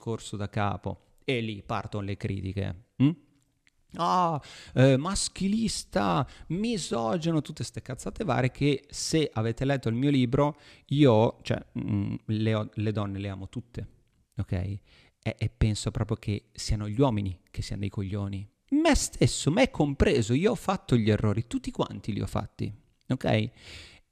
da capo e lì partono le critiche ah mm? oh, eh, maschilista misogeno tutte ste cazzate varie che se avete letto il mio libro io cioè mh, le, le donne le amo tutte ok e, e penso proprio che siano gli uomini che siano dei coglioni me stesso, me è compreso, io ho fatto gli errori, tutti quanti li ho fatti, ok?